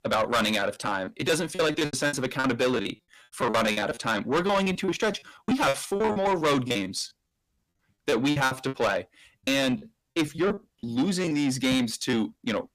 about running out of time it doesn't feel like there's a sense of accountability for running out of time we're going into a stretch we have four more road games that we have to play and if you're losing these games to you know